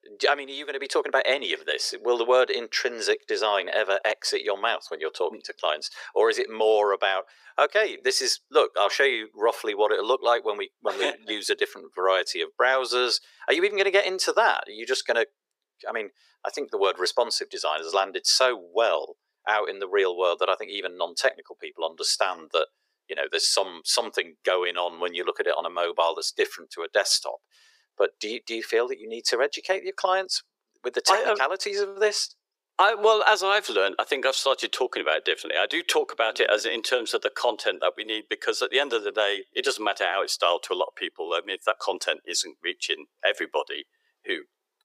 i mean are you going to be talking about any of this will the word intrinsic design ever exit your mouth when you're talking to clients or is it more about okay this is look i'll show you roughly what it'll look like when we when we use a different variety of browsers are you even going to get into that are you just going to i mean i think the word responsive design has landed so well out in the real world that i think even non-technical people understand that you know there's some something going on when you look at it on a mobile that's different to a desktop but do you, do you feel that you need to educate your clients with the technicalities I have, of this I, well as i've learned i think i've started talking about it differently i do talk about mm-hmm. it as in terms of the content that we need because at the end of the day it doesn't matter how it's styled to a lot of people I mean, if that content isn't reaching everybody who